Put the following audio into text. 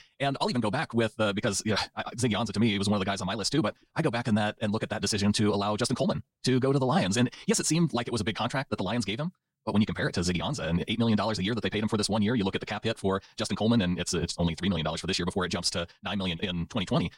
and I'll even go back with the uh, because yeah I, I, Ziggy Onza to me he was one of the guys on my list too but I go back in that and look at that decision to allow Justin Coleman to go to the Lions, and yes, it seemed like it was a big contract that the Lions gave him. But when you compare it to Ziggy Onza and eight million dollars a year that they paid him for this one year, you look at the cap hit for Justin Coleman, and it's it's only three million dollars for this year before it jumps to nine million in twenty twenty.